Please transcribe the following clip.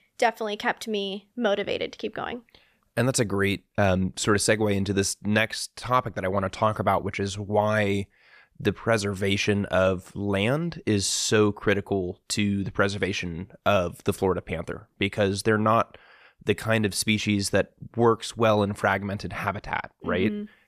definitely kept me motivated to keep going. And that's a great um, sort of segue into this next topic that I want to talk about, which is why the preservation of land is so critical to the preservation of the Florida panther, because they're not the kind of species that works well in fragmented habitat, right? Mm-hmm.